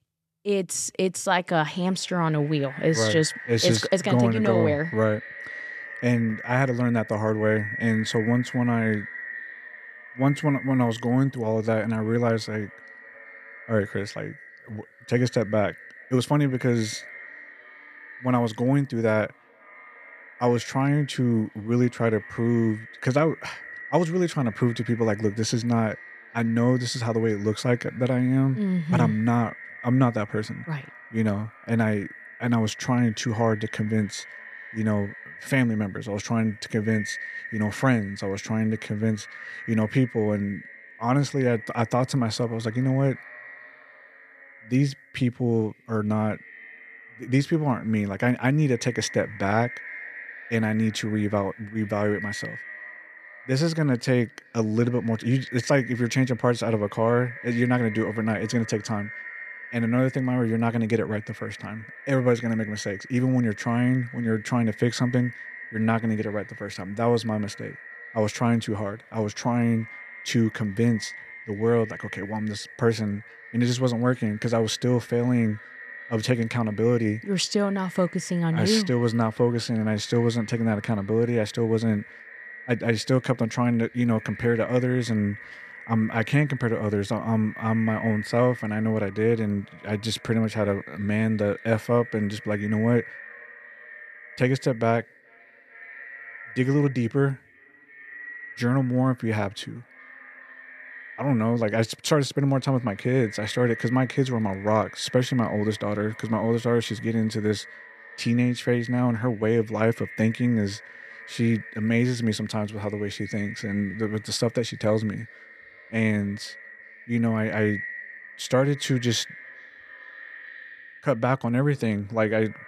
it's it's like a hamster on a wheel. It's, right. just, it's just it's it's gonna going take you to nowhere. Go. Right. And I had to learn that the hard way. And so once when I once when when I was going through all of that and I realized like all right, Chris. Like, w- take a step back. It was funny because when I was going through that, I was trying to really try to prove because I I was really trying to prove to people like, look, this is not. I know this is how the way it looks like that I am, mm-hmm. but I'm not. I'm not that person, right? You know. And I and I was trying too hard to convince, you know, family members. I was trying to convince, you know, friends. I was trying to convince, you know, people. And honestly, I, th- I thought to myself, I was like, you know what? These people are not, these people aren't me. Like, I, I need to take a step back and I need to re-evalu- reevaluate myself. This is gonna take a little bit more. T- you, it's like if you're changing parts out of a car, you're not gonna do it overnight. It's gonna take time. And another thing, Myra, you're not gonna get it right the first time. Everybody's gonna make mistakes. Even when you're trying, when you're trying to fix something, you're not gonna get it right the first time. That was my mistake. I was trying too hard. I was trying to convince the world, like, okay, well, I'm this person. And it just wasn't working because I was still failing of taking accountability. You're still not focusing on I you. I still was not focusing, and I still wasn't taking that accountability. I still wasn't. I, I still kept on trying to, you know, compare to others, and I'm. I can't compare to others. I'm. I'm my own self, and I know what I did, and I just pretty much had to man the f up and just be like you know what. Take a step back. Dig a little deeper. Journal more if you have to. I don't know. Like, I started spending more time with my kids. I started, because my kids were my rocks, especially my oldest daughter, because my oldest daughter, she's getting into this teenage phase now. And her way of life of thinking is, she amazes me sometimes with how the way she thinks and the, with the stuff that she tells me. And, you know, I, I started to just cut back on everything. Like, I